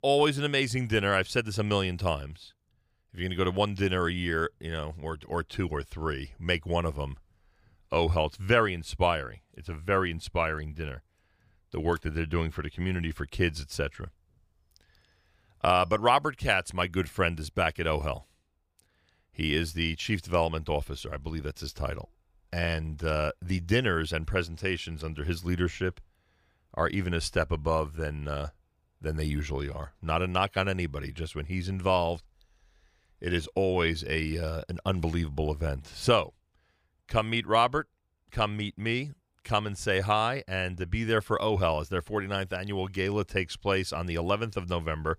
always an amazing dinner I've said this a million times if you're gonna go to one dinner a year you know or, or two or three make one of them oh hell it's very inspiring it's a very inspiring dinner the work that they're doing for the community for kids etc uh, but Robert Katz my good friend is back at Ohel he is the chief development officer I believe that's his title and uh, the dinners and presentations under his leadership are even a step above than, uh, than they usually are. Not a knock on anybody, just when he's involved, it is always a, uh, an unbelievable event. So come meet Robert, come meet me, come and say hi, and to be there for Ohel as their 49th annual gala takes place on the 11th of November.